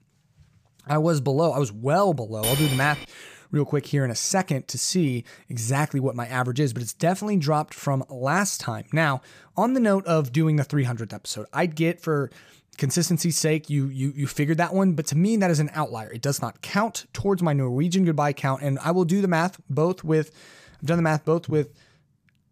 I was below, I was well below. I'll do the math real quick here in a second to see exactly what my average is but it's definitely dropped from last time now on the note of doing the 300th episode i'd get for consistency's sake you you you figured that one but to me that is an outlier it does not count towards my Norwegian goodbye count and i will do the math both with i've done the math both with